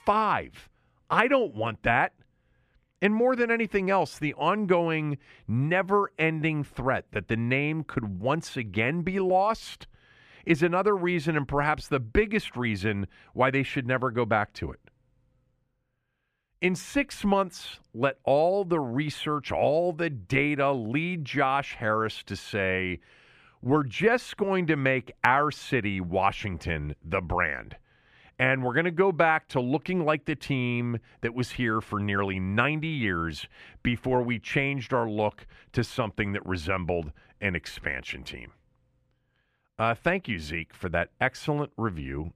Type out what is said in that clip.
five? I don't want that. And more than anything else, the ongoing, never ending threat that the name could once again be lost is another reason, and perhaps the biggest reason, why they should never go back to it. In six months, let all the research, all the data lead Josh Harris to say, we're just going to make our city, Washington, the brand. And we're going to go back to looking like the team that was here for nearly 90 years before we changed our look to something that resembled an expansion team. Uh, thank you, Zeke, for that excellent review